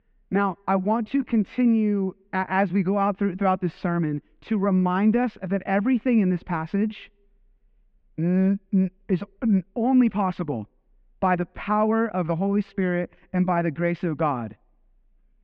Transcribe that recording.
Now, I want to continue as we go out through, throughout this sermon to remind us that everything in this passage is only possible by the power of the Holy Spirit and by the grace of God.